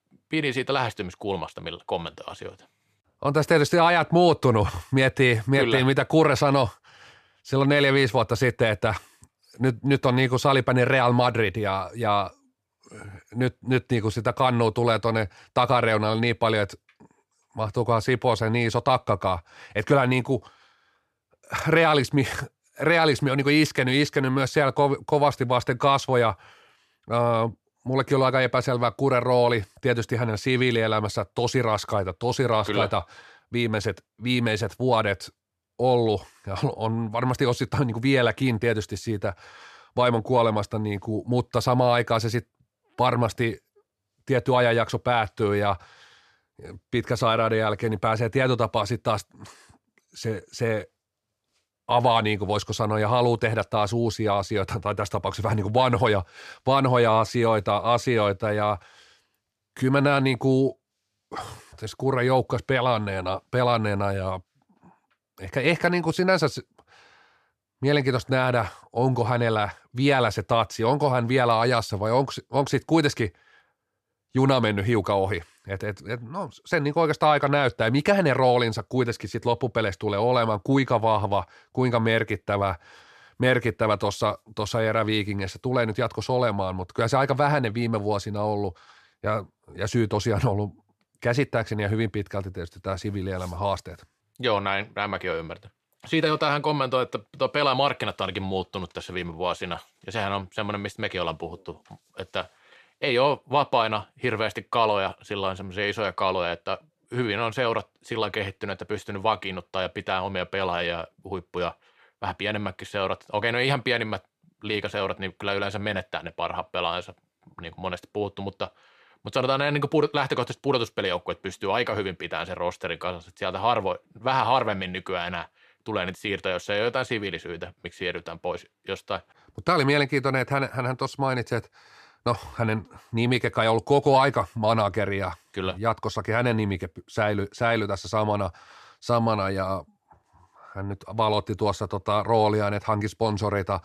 pidi siitä lähestymiskulmasta, millä kommentoi asioita. On tässä tietysti ajat muuttunut. Miettii, miettii mitä Kurre sanoi silloin 4-5 vuotta sitten, että nyt, nyt on niinku Real Madrid ja, ja nyt, nyt niinku sitä kannua tulee tuonne takareunalle niin paljon, että mahtuukohan Siposen niin iso takkakaan. Että kyllä niinku realismi, realismi, on niinku iskeny, iskenyt, myös siellä ko- kovasti vasten kasvoja. Äh, mullekin on aika epäselvä kuren rooli. Tietysti hänen siviilielämässä tosi raskaita, tosi raskaita kyllä. viimeiset, viimeiset vuodet ollut. Ja on varmasti osittain niinku vieläkin tietysti siitä vaimon kuolemasta, niinku, mutta samaan aikaan se sitten varmasti tietty ajanjakso päättyy ja pitkä sairauden jälkeen niin pääsee tietyn sitten taas se, se avaa, niin kuin voisiko sanoa, ja haluaa tehdä taas uusia asioita, tai tässä tapauksessa vähän niin kuin vanhoja, vanhoja, asioita, asioita, ja kyllä mä näen niin kuin, pelanneena, pelanneena, ja ehkä, ehkä niin kuin sinänsä Mielenkiintoista nähdä, onko hänellä vielä se tatsi, onko hän vielä ajassa vai onko, onko sitten kuitenkin juna mennyt hiukan ohi. Et, et, et, no, sen niin kuin oikeastaan aika näyttää, mikä hänen roolinsa kuitenkin loppupeleissä tulee olemaan, kuinka vahva, kuinka merkittävä, merkittävä tuossa merkittävä tossa tulee nyt jatkossa olemaan, mutta kyllä se aika vähäinen viime vuosina ollut ja, ja syy tosiaan ollut käsittääkseni ja hyvin pitkälti tietysti tämä sivilielämän haasteet. Joo, näin, näin Mä mäkin olen ymmärtänyt siitä jotain hän kommentoi, että tuo pelaamarkkinat on ainakin muuttunut tässä viime vuosina, ja sehän on semmoinen, mistä mekin ollaan puhuttu, että ei ole vapaina hirveästi kaloja, silloin semmoisia isoja kaloja, että hyvin on seurat sillä kehittynyt, että pystynyt vakiinnuttaa ja pitää omia pelaajia ja huippuja, vähän pienemmätkin seurat. Okei, no ihan pienimmät liikaseurat, niin kyllä yleensä menettää ne parhaat pelaajansa, niin kuin monesti puhuttu, mutta, mutta sanotaan, että ne niin lähtökohtaisesti pudotuspelijoukkueet pystyy aika hyvin pitämään sen rosterin kanssa. Sieltä harvo, vähän harvemmin nykyään enää tulee niitä siirtoja, jos ei ole jotain siviilisyitä, miksi siirrytään pois jostain. Mutta tämä oli mielenkiintoinen, että hän, hän, hän tuossa mainitsi, että no, hänen nimikekään ei ollut koko aika manageri ja Kyllä. jatkossakin hänen nimike säilyy säily tässä samana, samana, ja hän nyt valotti tuossa tota rooliaan, että hankin sponsoreita,